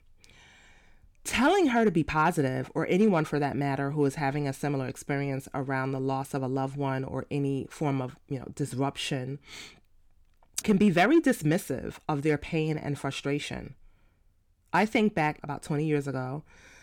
Telling her to be positive, or anyone for that matter, who is having a similar experience around the loss of a loved one or any form of, you know, disruption, can be very dismissive of their pain and frustration. I think back about twenty years ago.